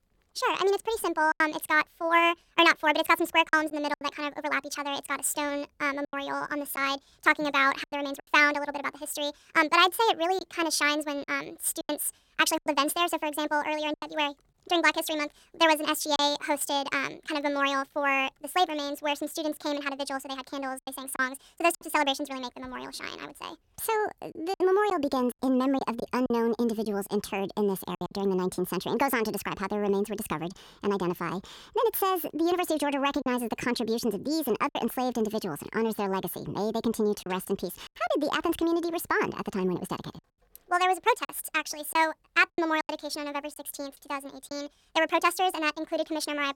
Sure. I mean, it's pretty simple. Um, it's got four, or not four, but it's got some square columns in the middle that kind of overlap each other. It's got a stone uh, memorial on the side talking about how the remains were found, a little bit about the history. Um, but I'd say it really kind of shines when um, students actually hold events there. So, for example, earlier in February during Black History Month, there was an SGA hosted um, kind of memorial for the slave remains where some students came and had a vigil. So they had candles, they sang songs. So those types of celebrations really make the memorial shine, I would say. So the memorial begins in memory of the unknown individuals interred in this area during the 19th century and goes on to describe how their remains were discovered and identified. Then it says, "The University of Georgia recognizes the contributions of these and other enslaved individuals and honors their legacy. May they continue to rest in peace." How did the Athens community respond at the time when it was dedicated? Well, there was a protest actually. So at the memorial dedication on November sixteenth, two thousand eighteen, there were protesters, and that included Commissioner Mariah